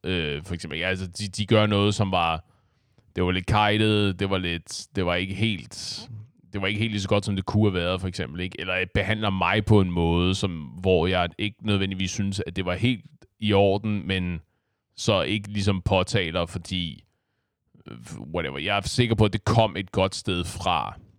øh, for eksempel, altså de de gør noget, som var det var lidt kajtet, det var lidt, det var ikke helt, det var ikke helt lige så godt, som det kunne have været for eksempel, ikke? eller jeg behandler mig på en måde, som hvor jeg ikke nødvendigvis synes, at det var helt i orden, men så ikke ligesom påtaler, fordi, whatever. Jeg er sikker på, at det kom et godt sted fra.